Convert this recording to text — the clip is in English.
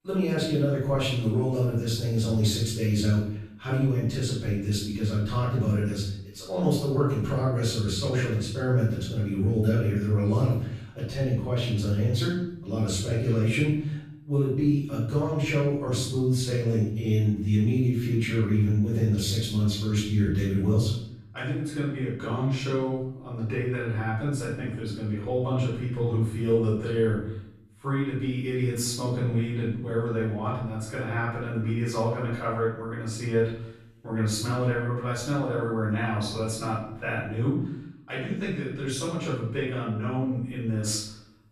Let me ask you another question. The rollout of this thing is only six days out. How do you anticipate this? Because I've talked about it as it's almost a work in progress or a social experiment that's going to be rolled out here. There are a lot of attendant questions unanswered. A lot of speculation will it be a gong show or smooth sailing in the immediate future or even within the 6 months first year david wills i think it's going to be a gong show on the day that it happens i think there's going to be a whole bunch of people who feel that they're free to be idiots smoking weed wherever they want and that's going to happen and the media's all going to cover it and we're going to see it we're going to smell it everywhere but i smell it everywhere now so that's not that new i do think that there's so much of a big unknown in this